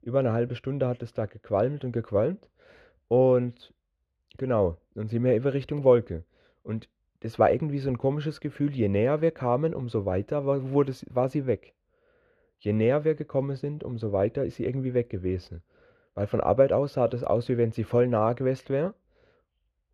Über eine halbe Stunde hat es da gequalmt und gequalmt und genau, dann sind wir in Richtung Wolke und das war irgendwie so ein komisches Gefühl. Je näher wir kamen, umso weiter war sie weg. Je näher wir gekommen sind, umso weiter ist sie irgendwie weg gewesen. Weil von Arbeit aus sah das aus, wie wenn sie voll nahe gewesen wäre.